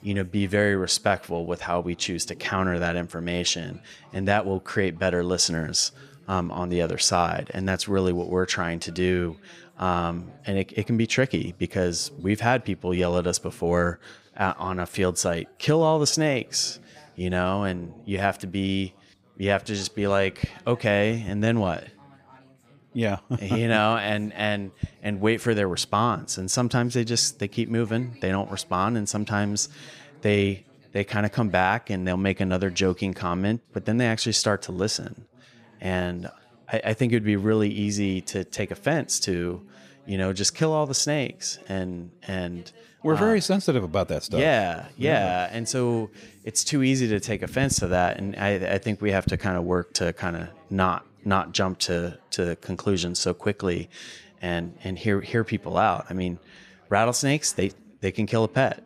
you know, be very respectful with how we choose to counter that information. And that will create better listeners um, on the other side. And that's really what we're trying to do. Um, and it, it can be tricky because we've had people yell at us before at, on a field site, kill all the snakes, you know? And you have to be, you have to just be like, okay. And then what? yeah you know and and and wait for their response and sometimes they just they keep moving they don't respond and sometimes they they kind of come back and they'll make another joking comment but then they actually start to listen and I, I think it would be really easy to take offense to you know just kill all the snakes and and we're uh, very sensitive about that stuff yeah, yeah yeah and so it's too easy to take offense to that and i i think we have to kind of work to kind of not not jump to to conclusions so quickly, and and hear hear people out. I mean, rattlesnakes they they can kill a pet,